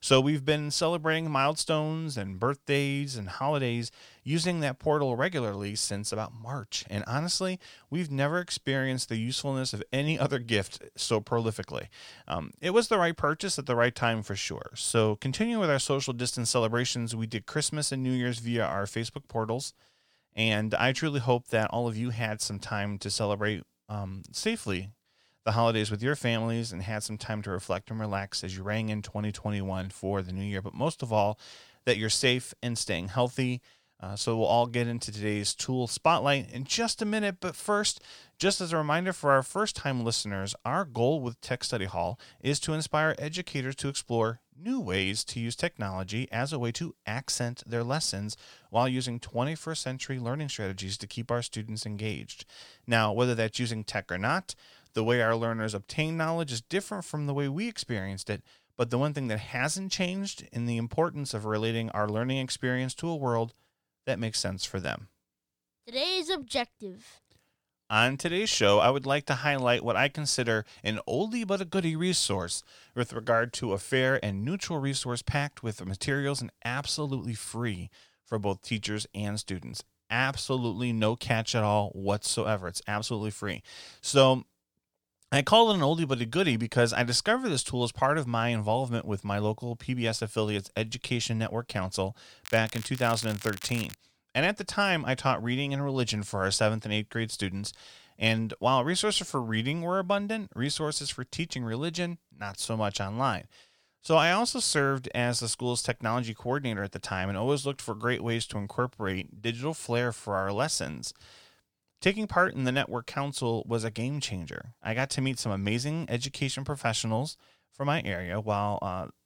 So, we've been celebrating milestones and birthdays and holidays using that portal regularly since about March. And honestly, we've never experienced the usefulness of any other gift so prolifically. Um, it was the right purchase at the right time for sure. So, continuing with our social distance celebrations, we did Christmas and New Year's via our Facebook portals. And I truly hope that all of you had some time to celebrate. Um, safely the holidays with your families and had some time to reflect and relax as you rang in 2021 for the new year. But most of all, that you're safe and staying healthy. Uh, so, we'll all get into today's tool spotlight in just a minute. But first, just as a reminder for our first time listeners, our goal with Tech Study Hall is to inspire educators to explore new ways to use technology as a way to accent their lessons while using 21st century learning strategies to keep our students engaged. Now, whether that's using tech or not, the way our learners obtain knowledge is different from the way we experienced it. But the one thing that hasn't changed in the importance of relating our learning experience to a world that makes sense for them. Today's objective. On today's show, I would like to highlight what I consider an oldie but a goodie resource with regard to a fair and neutral resource packed with materials and absolutely free for both teachers and students. Absolutely no catch at all whatsoever. It's absolutely free. So, I call it an oldie but a goodie because I discovered this tool as part of my involvement with my local PBS affiliates Education Network Council back in 2013. And at the time, I taught reading and religion for our seventh and eighth grade students. And while resources for reading were abundant, resources for teaching religion, not so much online. So I also served as the school's technology coordinator at the time and always looked for great ways to incorporate digital flair for our lessons taking part in the network council was a game changer i got to meet some amazing education professionals from my area while uh,